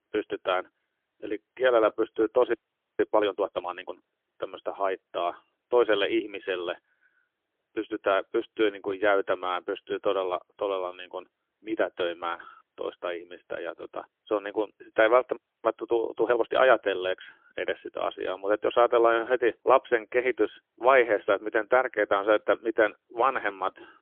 Pystytään, eli kielellä pystyy tosi paljon tuottamaan niin kuin tämmöistä haittaa. Toiselle ihmiselle pystytään, pystyy niin kuin jäytämään, pystyy todella, todella niin kuin mitätöimään. Toista ihmistä. Ja tota, se on niin kuin, sitä ei välttämättä tule helposti ajatelleeksi edes sitä asiaa. Mutta että jos ajatellaan jo heti lapsen kehitysvaiheessa, että miten tärkeää on se, että miten vanhemmat